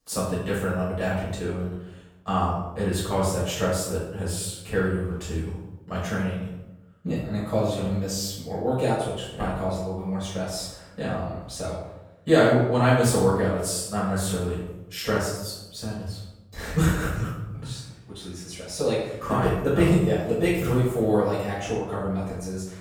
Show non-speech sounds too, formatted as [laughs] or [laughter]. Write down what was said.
something different and I'm adapting to. And, um, it has caused that stress that has carried over to my training and, yeah, and it causes so. you to miss more workouts, which yeah. probably causes a little bit more stress. Yeah. Um, so, yeah, I, when I miss a workout, it's not necessarily stress; it's sadness, [laughs] [laughs] which, which leads to stress. So, like crying. The, bi- the big oh. yeah, the big three four like actual recovery methods is